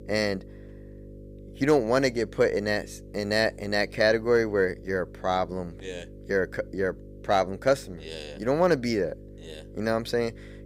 and you don't want to get put in that in that in that category where you're a problem yeah you're a you're a problem customer yeah, yeah. you don't want to be that yeah. You know what I'm saying?